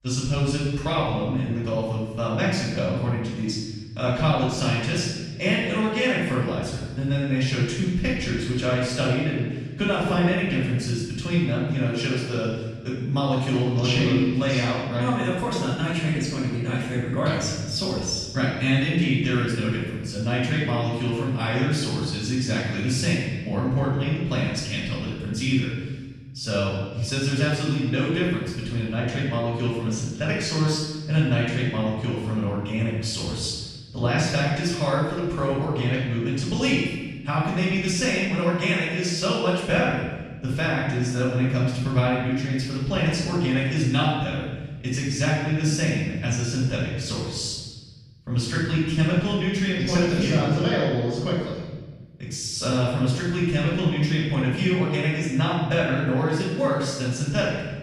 the supposed problem in the Gulf of Mexico, according to these? A college scientists and an organic fertilizer, and then they show two pictures, which I studied and could not find any differences between them. You know, it shows the molecule, the, the molecular chains. layout, right? Well, I mean, of course not. Nitrate is going to be nitrate regardless right. of its source, right? And indeed, there is no difference. A nitrate molecule from either source is exactly the same. More importantly, the plants can't tell the difference either. So he says there's absolutely no difference between a nitrate molecule from a synthetic source and a nitrate molecule from an organic source. The last fact is hard for the pro-organic movement to believe. How can they be the same when organic is so much better? The fact is that when it comes to providing nutrients for the plants, organic is not better. It's exactly the same as a synthetic source. From a strictly chemical nutrient point of view, except that it it's not as available as quickly. Ex- uh, from a strictly chemical nutrient point of view, organic is not better, nor is it worse than synthetic.